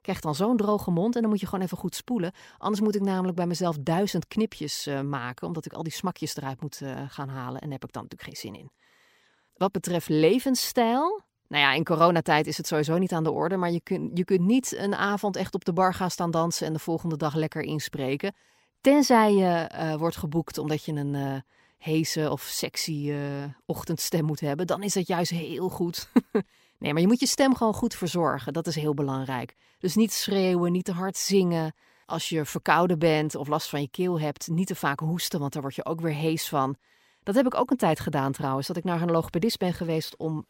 krijg dan zo'n droge mond en dan moet je gewoon even goed spoelen. Anders moet ik namelijk bij mezelf duizend knipjes uh, maken... omdat ik al die smakjes eruit moet uh, gaan halen en daar heb ik dan natuurlijk geen zin in. Wat betreft levensstijl... Nou ja, in coronatijd is het sowieso niet aan de orde... maar je, kun, je kunt niet een avond echt op de bar gaan staan dansen... en de volgende dag lekker inspreken. Tenzij je uh, uh, wordt geboekt omdat je een uh, heze of sexy uh, ochtendstem moet hebben... dan is dat juist heel goed... Nee, maar je moet je stem gewoon goed verzorgen. Dat is heel belangrijk. Dus niet schreeuwen, niet te hard zingen. Als je verkouden bent of last van je keel hebt, niet te vaak hoesten, want daar word je ook weer hees van. Dat heb ik ook een tijd gedaan trouwens, dat ik naar een logopedist ben geweest om